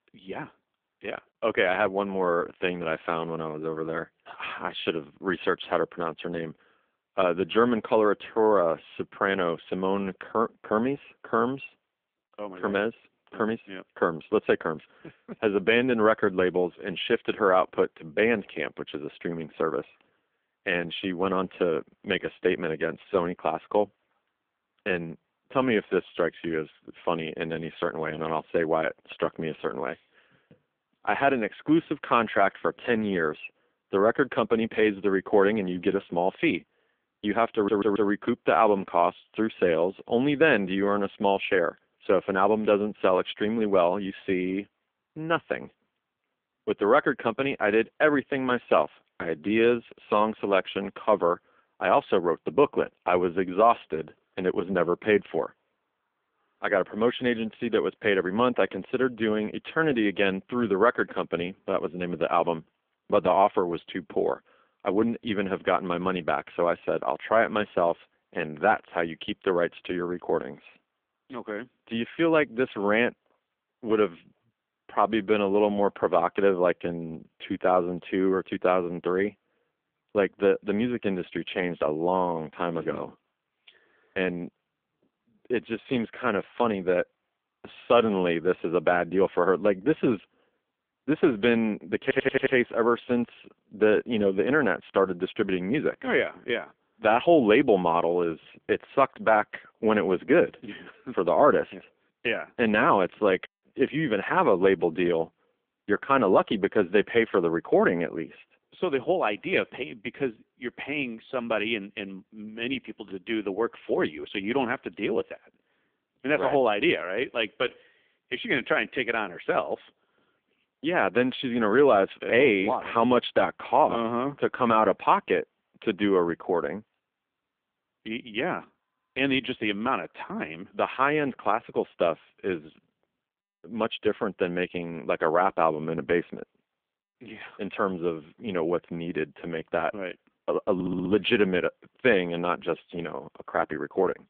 Yeah. Yeah. Okay. I had one more thing that I found when I was over there. I should have researched how to pronounce her name. Uh, The German coloratura soprano Simone Kermes? Kermes? Oh, my God. Kermes? Kermes? Kerms. Let's say Kermes has abandoned record labels and shifted her output to Bandcamp, which is a streaming service. And she went on to make a statement against Sony Classical. And tell me if this strikes you as funny in any certain way. And then I'll say why it struck me a certain way. I had an exclusive contract for 10 years. The record company pays the recording and you get a small fee. You have to recoup the album costs through sales, only then do you earn a small share. So if an album doesn't sell extremely well, you see nothing. With the record company, I did everything myself ideas, song selection, cover. I also wrote the booklet. I was exhausted and it was never paid for. I got a promotion agency that was paid every month. I considered doing Eternity again through the record company, but that was the name of the album. But the offer was too poor. I wouldn't even have gotten my money back, so I said I'll try it myself, and that's how you keep the rights to your recordings. Okay. Do you feel like this rant would have probably been a little more provocative like in 2002 or 2003? Like the the music industry changed a long time mm. ago. And it just seems kind of funny that suddenly this is a bad deal for her. Like this is, this has been the case ever since the, you know, the internet started distributing music. Oh yeah. Yeah. That whole label model is, it sucked back when it was good for the artist. Yeah. yeah. And now it's like, if you even have a label deal, you're kind of lucky because they pay for the recording at least. So the whole idea of paying, because you're paying somebody and, and many people to do the work for you. So you don't have to deal with that. I and mean, that's a right. whole idea right like but if she's going to try and take it on herself yeah then she's going to realize a, a how much that costs uh-huh. to come out of pocket to do a recording y- yeah and the, just the amount of time the high-end classical stuff is much different than making like a rap album in a basement yeah. in terms of you know what's needed to make that right. a, a legitimate thing and not just you know a crappy recording